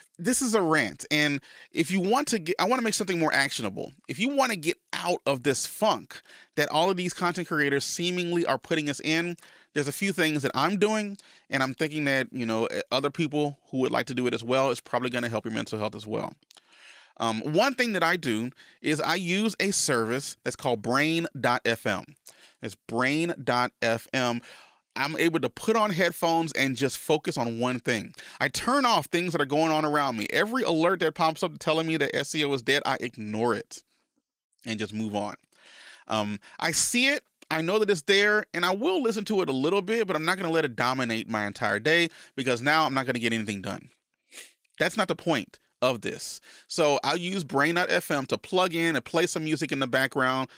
This is a rant, and if you want to get, I want to make something more actionable. If you want to get out of this funk that all of these content creators seemingly are putting us in, there's a few things that I'm doing, and I'm thinking that, you know, other people who would like to do it as well is probably going to help your mental health as well. Um, One thing that I do is I use a service that's called brain.fm. It's brain.fm. I'm able to put on headphones and just focus on one thing. I turn off things that are going on around me. Every alert that pops up telling me that SEO is dead, I ignore it and just move on. Um, I see it, I know that it's there, and I will listen to it a little bit, but I'm not gonna let it dominate my entire day because now I'm not gonna get anything done. That's not the point love this so i use brain.fm to plug in and play some music in the background